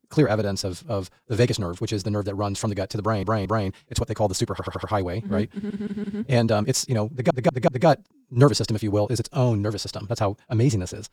clear evidence of, of the vagus nerve, which is the nerve that runs from the gut to the brain. It's what they call the superhighway, mm-hmm. right? Mm-hmm. And um, it's, you know, the gut nervous system, if you will, is its own nervous system. That's how amazing this is.